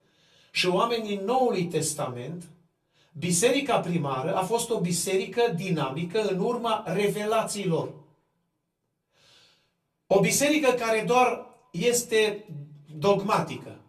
și oamenii Noului Testament, Biserica Primară a fost o biserică dinamică în urma revelațiilor. O biserică care doar este dogmatică,